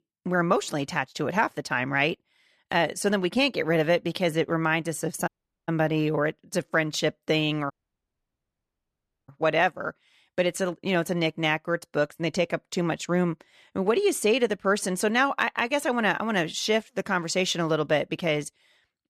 we're emotionally attached to it half the time right uh, so then we can't get rid of it because it reminds us of somebody, or it's a friendship thing, or whatever. But it's a you know it's a knickknack or it's books, and they take up too much room. I mean, what do you say to the person? So now I, I guess I want to I want to shift the conversation a little bit because